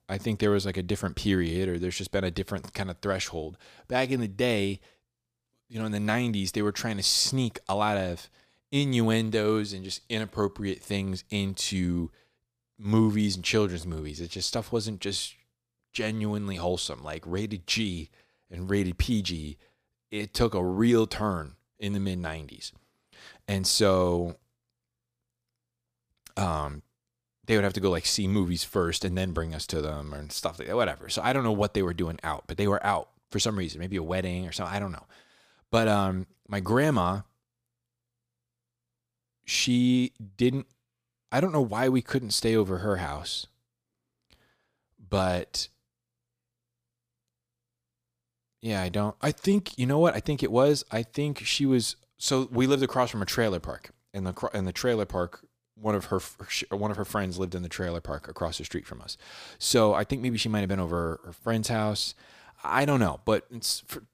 I think there was like a different period, or there's just been a different kind of threshold. Back in the day, you know, in the nineties they were trying to sneak a lot of innuendos and just inappropriate things into movies and children's movies. It just stuff wasn't just genuinely wholesome. Like rated G and rated PG, it took a real turn in the mid 90s. And so um they would have to go like see movies first and then bring us to them and stuff like that. Whatever. So I don't know what they were doing out, but they were out for some reason, maybe a wedding or something. I don't know but um my grandma she didn't i don't know why we couldn't stay over her house but yeah i don't i think you know what i think it was i think she was so we lived across from a trailer park in the in the trailer park one of her one of her friends lived in the trailer park across the street from us so i think maybe she might have been over her friend's house i don't know but it's for,